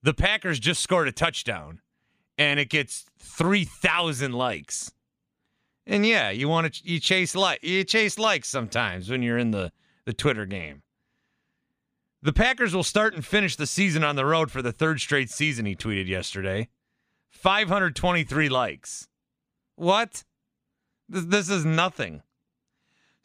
"The Packers just scored a touchdown, and it gets 3,000 likes." And yeah, you want ch- chase li- you chase likes sometimes when you're in the, the Twitter game. The Packers will start and finish the season on the road for the third straight season he tweeted yesterday. 523 likes. What? This is nothing.